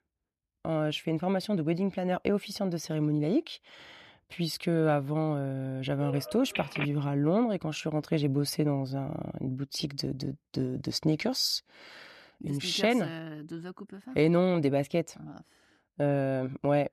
Euh, je fais une formation de wedding planner et officiante de cérémonie laïque. Puisque avant, euh, j'avais un resto, je suis partie vivre à Londres et quand je suis rentrée, j'ai bossé dans un, une boutique de, de, de, de sneakers, des une sneakers chaîne. Euh, de de et non, des baskets. Ah. Euh, ouais.